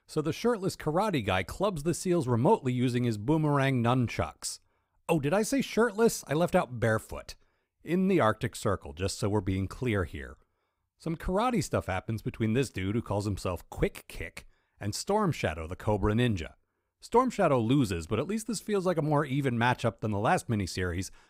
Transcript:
so the shirtless karate guy clubs the seals remotely using his boomerang nunchucks. Oh, did I say shirtless? I left out barefoot. In the Arctic Circle, just so we're being clear here. Some karate stuff happens between this dude who calls himself Quick Kick and Storm Shadow, the Cobra Ninja. Storm Shadow loses, but at least this feels like a more even matchup than the last miniseries